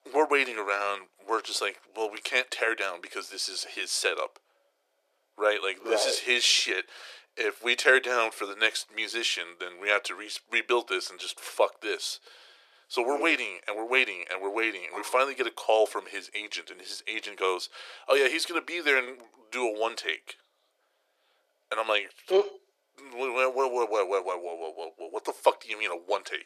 we're waiting around we're just like well we can't tear down because this is his setup right like right. this is his shit if we tear down for the next musician then we have to re- rebuild this and just fuck this so we're mm-hmm. waiting and we're waiting and we're waiting and we finally get a call from his agent and his agent goes oh yeah he's gonna be there and do a one take and i'm like mm-hmm. what, what, what, what, what, what, what, what, what the fuck do you mean a one